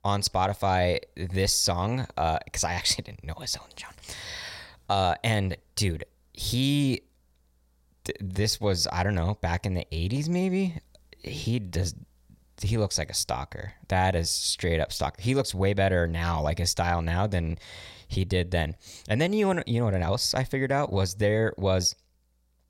on Spotify this song because uh, I actually didn't know it was Elton John. Uh, and dude, he. This was I don't know back in the '80s maybe he does he looks like a stalker that is straight up stalker he looks way better now like his style now than he did then and then you you know what else I figured out was there was